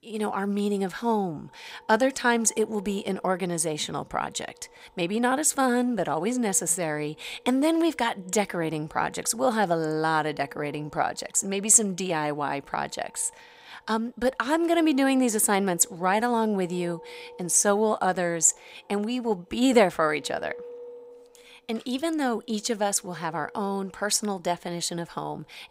You know, our meaning of home. Other times it will be an organizational project. Maybe not as fun, but always necessary. And then we've got decorating projects. We'll have a lot of decorating projects, maybe some DIY projects. Um, but I'm going to be doing these assignments right along with you, and so will others, and we will be there for each other. And even though each of us will have our own personal definition of home